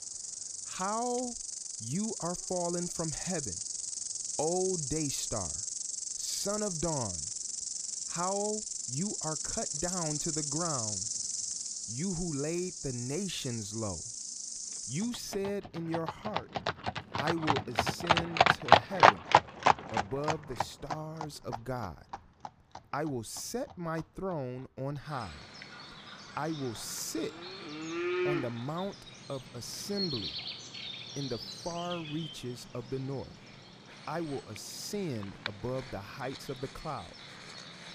How you are fallen from heaven, O day star, son of dawn. How you are cut down to the ground, you who laid the nations low. You said in your heart, I will ascend to heaven above the stars of God. I will set my throne on high. I will sit on the mount of assembly in the far reaches of the north i will ascend above the heights of the clouds